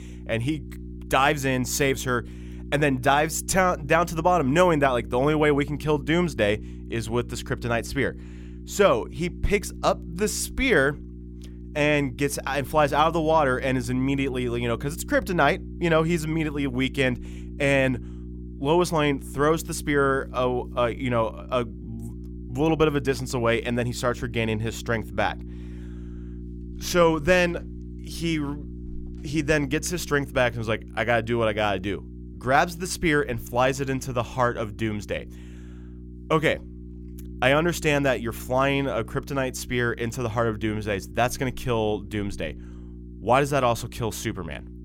And he dives in, saves her, and then dives t- down to the bottom knowing that, like, the only way we can kill Doomsday is with this kryptonite spear. So he picks up the spear, and gets and flies out of the water, and is immediately you know because it's kryptonite, you know he's immediately weakened. And Lois Lane throws the spear, a, a, you know a little bit of a distance away, and then he starts regaining his strength back. So then he he then gets his strength back and was like, I gotta do what I gotta do. Grabs the spear and flies it into the heart of Doomsday. Okay. I understand that you're flying a kryptonite spear into the heart of Doomsday. So that's going to kill Doomsday. Why does that also kill Superman?